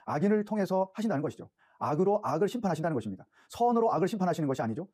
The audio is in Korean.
악인을 통해서 하신다는 것이죠. 악으로 악을 심판하신다는 것입니다. 선으로 악을 심판하시는 것이 아니죠.